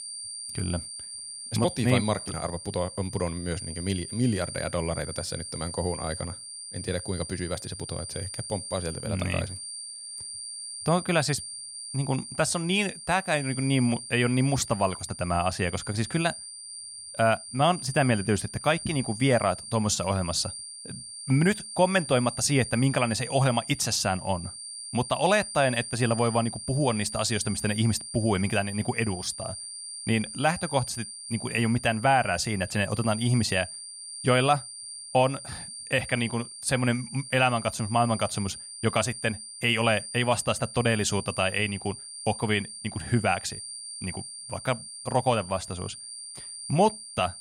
kyllä. Mottiin markkina-arvo on pudonnut myös niin miljardeja dollareita tässä nyt tämän kohun aikana. En tiedä kuinka pysyvästi se putoaa, että se ehkä pomppaa sieltä vielä niin. takaisin. Siis, niin niin, Tämäkin ei ole niin mustavalkoista tämä asia, koska siis kyllä ää, mä olen sitä mieltä tietysti, että kaikki niin kuin, vieraat tuommoisessa ohjelmassa, nyt kommentoimatta siihen, että minkälainen se ohjelma itsessään on, mutta olettaen, että siellä voi vain niin puhua niistä asioista, mistä ne ihmiset puhuu ja minkä ne niin edustaa niin lähtökohtaisesti niin kuin ei ole mitään väärää siinä, että sinne otetaan ihmisiä, joilla on ehkä niin semmoinen elämänkatsomus, maailmankatsomus, joka sitten ei, ole, ei vastaa sitä todellisuutta tai ei niin kuin, ole kovin niin kuin hyväksi, niin kuin vaikka rokotevastaisuus. Mutta